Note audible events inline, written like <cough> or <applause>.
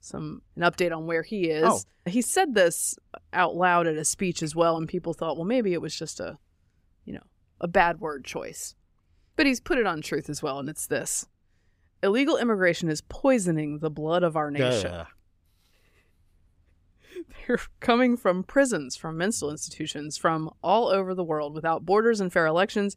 some an update on where he is, oh. he said this out loud at a speech as well, and people thought, well, maybe it was just a, you know, a bad word choice, but he's put it on Truth as well, and it's this: illegal immigration is poisoning the blood of our nation. <laughs> They're coming from prisons, from mental institutions, from all over the world, without borders and fair elections.